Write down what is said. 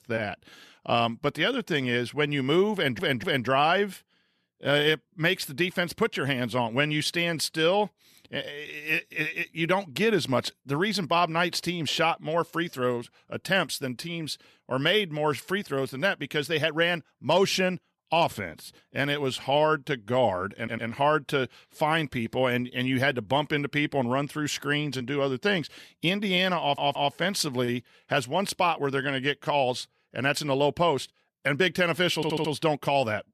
that. Um, but the other thing is, when you move and drive, uh, it makes the defense put your hands on. When you stand still, it, it, it, you don't get as much. The reason Bob Knight's team shot more free throws attempts than teams or made more free throws than that because they had ran motion. Offense, and it was hard to guard and hard to find people, and, and you had to bump into people and run through screens and do other things. Indiana offensively has one spot where they're going to get calls, and that's in the low post. And Big Ten officials don't call that